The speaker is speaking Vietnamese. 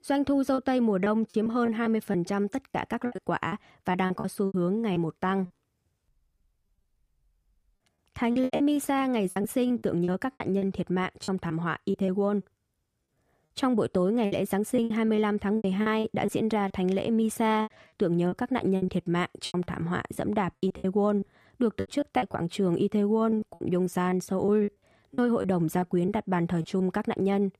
Doanh thu dâu tây mùa đông chiếm hơn 20% tất cả các loại quả và đang có xu hướng ngày một tăng. Thánh lễ Misa ngày Giáng sinh tưởng nhớ các nạn nhân thiệt mạng trong thảm họa Itaewon. Trong buổi tối ngày lễ Giáng sinh 25 tháng 12 đã diễn ra thánh lễ Misa tưởng nhớ các nạn nhân thiệt mạng trong thảm họa dẫm đạp Itaewon, được tổ chức tại quảng trường Itaewon, quận Yongsan, Seoul nơi hội đồng gia quyến đặt bàn thờ chung các nạn nhân.